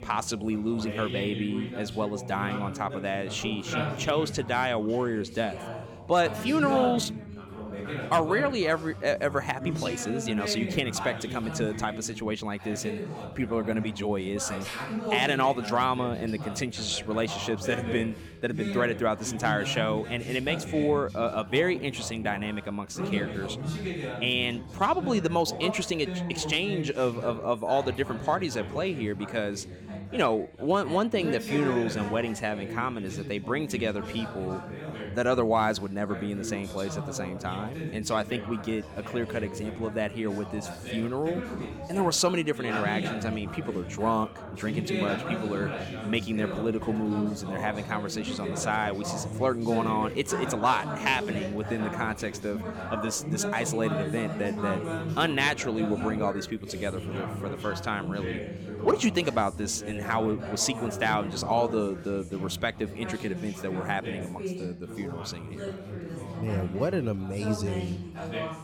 possibly losing her baby, as well as dying on top of that. She she chose to die a warrior's death. But funerals are rarely ever ever happy places, you know. So you can't expect to come into a type of situation like this and people are gonna be joyous and add in all the drama and the contentious relationships that have been that have been threaded throughout this entire show. And and it makes for a, a very interesting dynamic amongst the characters. And probably the most interesting exchange of of, of all the different parties at play here, because you know, one one thing that funerals and weddings have in common is that they bring together people that otherwise would never be in the same place at the same time. And so I think we get a clear cut example of that here with this funeral. And there were so many different interactions. I mean, people are drunk, drinking too much, people are making their political moves and they're having conversations on the side. We see some flirting going on. It's it's a lot happening within the context of, of this this isolated event that that unnaturally will bring all these people together for the for the first time, really. What did you think about this and how it was sequenced out and just all the the the respective intricate events that were happening amongst the, the funeral scene here? Man, what an amazing